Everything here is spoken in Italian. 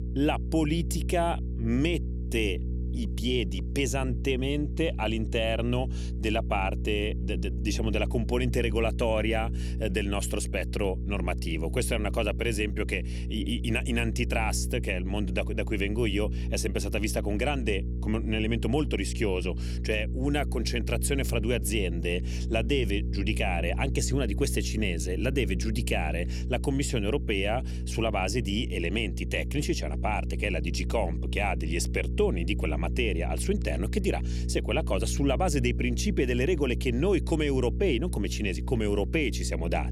la politica mette. I piedi pesantemente all'interno della parte, de, de, diciamo, della componente regolatoria eh, del nostro spettro normativo. Questa è una cosa, per esempio, che in, in antitrust, che è il mondo da, da cui vengo io, è sempre stata vista come con un elemento molto rischioso: cioè una concentrazione fra due aziende la deve giudicare, anche se una di queste è cinese, la deve giudicare la Commissione Europea sulla base di elementi tecnici. C'è una parte che è la DG Comp, che ha degli espertoni di quella maniera materia al suo interno che dirà se quella cosa sulla base dei principi e delle regole che noi come europei, non come cinesi, come europei ci siamo